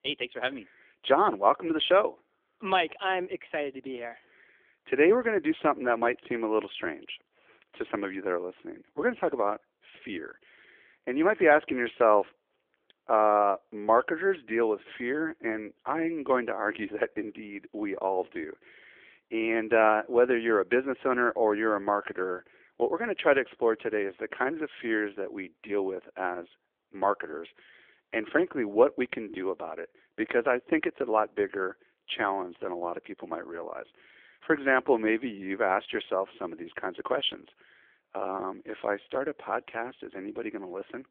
Hey, thanks for having me. John, welcome to the show. Mike, I'm excited to be here. Today, we're going to do something that might seem a little strange to some of you that are listening. We're going to talk about fear. And you might be asking yourself, uh, marketers deal with fear? And I'm going to argue that indeed we all do. And uh, whether you're a business owner or you're a marketer, what we're going to try to explore today is the kinds of fears that we deal with as marketers, and frankly, what we can do about it, because I think it's a lot bigger challenge than a lot of people might realize. For example, maybe you've asked yourself some of these kinds of questions um, If I start a podcast, is anybody going to listen?